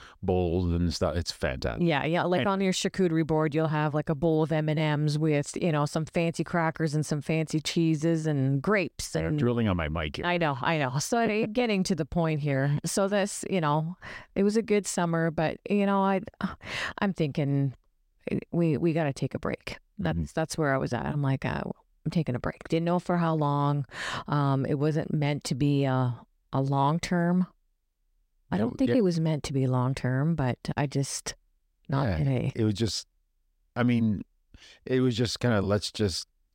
bowls and stuff it's fantastic yeah yeah like and- on your charcuterie board you'll have like a bowl of m&ms with you know some fancy crackers and some fancy cheeses and grapes and You're drilling on my mic here. i know i know so getting to the point here so this you know it was a good summer but you know i i'm thinking we we gotta take a break that's mm-hmm. that's where I was at. I'm like uh, I'm taking a break. Didn't know for how long. Um, it wasn't meant to be a a long term. I don't yeah, think yeah. it was meant to be long term, but I just not yeah. today. It was just. I mean, it was just kind of let's just